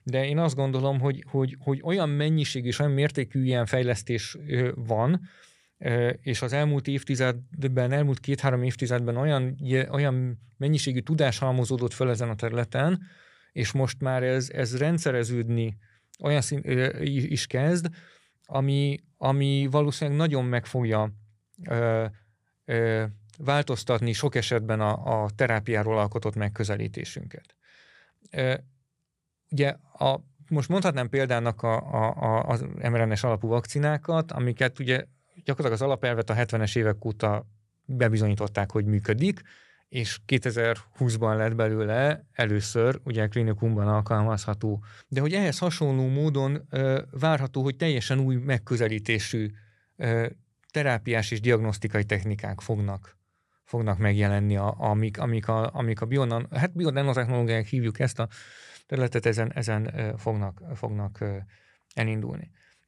de én azt gondolom, hogy, hogy, hogy olyan mennyiség és olyan mértékű ilyen fejlesztés van, és az elmúlt évtizedben, elmúlt két-három évtizedben olyan olyan mennyiségű tudás halmozódott fel ezen a területen, és most már ez, ez rendszereződni olyan szín, ö, is kezd, ami, ami valószínűleg nagyon meg fogja ö, ö, változtatni sok esetben a, a terápiáról alkotott megközelítésünket. Ö, ugye a, most mondhatnám példának az a, a mrna alapú vakcinákat, amiket ugye Gyakorlatilag az alapelvet a 70-es évek óta bebizonyították, hogy működik, és 2020-ban lett belőle először, ugye a klinikumban alkalmazható. De hogy ehhez hasonló módon ö, várható, hogy teljesen új megközelítésű ö, terápiás és diagnosztikai technikák fognak, fognak megjelenni, a, amik, amik a amik a bionan, hát az hívjuk ezt a területet, ezen, ezen fognak, fognak elindulni.